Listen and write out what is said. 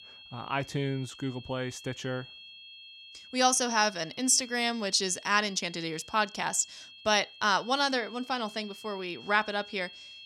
uh, iTunes, Google Play, Stitcher. We also have an Instagram, which is at Enchanted Ears Podcast. But uh, one other, one final thing before we wrap it up here